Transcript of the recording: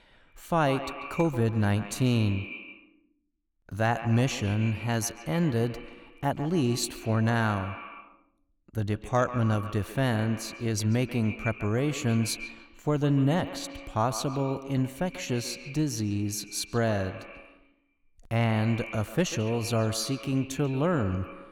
fight COVID-19. That mission has ended at least for now. The Department of Defense is making preparations for the next possible infectious disease spread. And officials are seeking to learn